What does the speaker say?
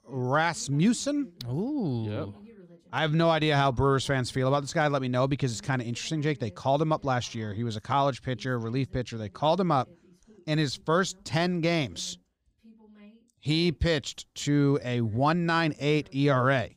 Rasmussen. Ooh. Yep. I have no idea how Brewers fans feel about this guy. Let me know because it's kind of interesting, Jake. They called him up last year. He was a college pitcher, relief pitcher. They called him up in his first 10 games. He pitched to a one nine eight ERA.